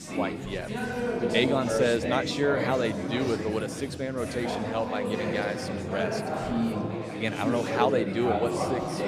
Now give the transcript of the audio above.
quite yet Aegon says, not sure how they do it, but would a six man rotation help by giving guys some rest? Again, I don't know how they do it. What six